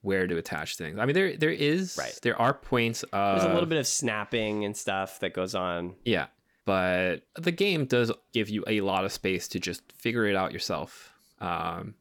where to attach things. I mean, there there is right. there are points. Of, there's a little bit of snapping and stuff that goes on. Yeah, but the game does give you a lot of space to just figure it out yourself, um,